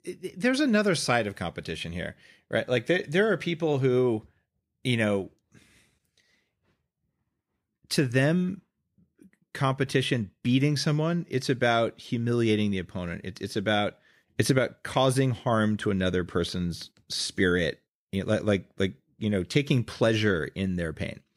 it, it, there's another side of competition here, right? Like, there, there are people who, you know, to them, competition beating someone it's about humiliating the opponent it, it's about it's about causing harm to another person's spirit you know, like, like like you know taking pleasure in their pain